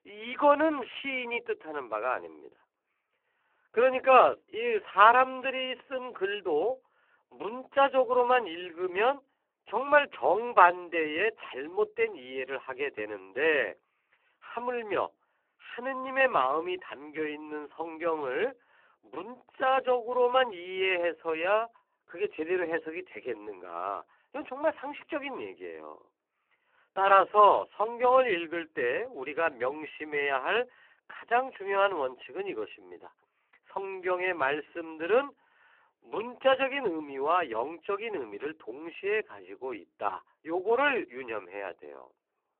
이거는 시인이 뜻하는 바가 아닙니다. 그러니까 이 사람들이 쓴 글도 문자적으로만 읽으면 정말 정반대의 잘못된 이해를 하게 되는데 하물며 하느님의 마음이 담겨 있는 성경을 문자적으로만 이해해서야 그게 제대로 해석이 되겠는가. 이건 정말 상식적인 얘기예요. 따라서 성경을 읽을 때 우리가 명심해야 할 가장 중요한 원칙은 이것입니다. 성경의 말씀들은 문자적인 의미와 영적인 의미를 동시에 가지고 있다. 요거를 유념해야 돼요.